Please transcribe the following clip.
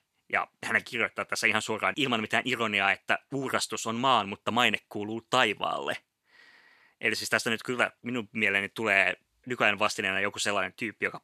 Ja hän kirjoittaa tässä ihan suoraan ilman mitään ironiaa, että uurastus on maan, mutta maine kuuluu taivaalle. Eli siis tästä nyt kyllä minun mieleni tulee nykyajan vastineena joku sellainen tyyppi, joka